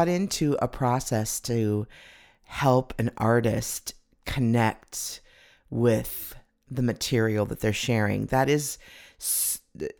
into a process to help an artist connect with the material that they're sharing—that is,